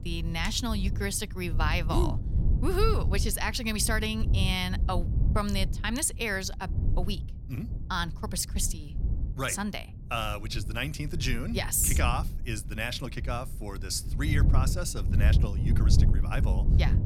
the National Eucharistic Revival. woohoo, which is actually gonna be starting in a from the time this airs, a, a week mm-hmm. on Corpus Christi right. Sunday. Uh, which is the nineteenth of June. Yes. Kickoff is the national kickoff for this three year process of the national Eucharistic revival yeah.